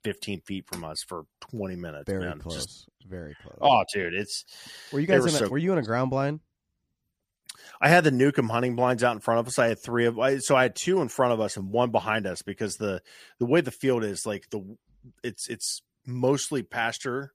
fifteen feet from us for twenty minutes. Very man. close. Very close. Oh, dude, it's were you guys? In were, a, so, were you in a ground blind? i had the Nukem hunting blinds out in front of us i had three of I, so i had two in front of us and one behind us because the the way the field is like the it's it's mostly pasture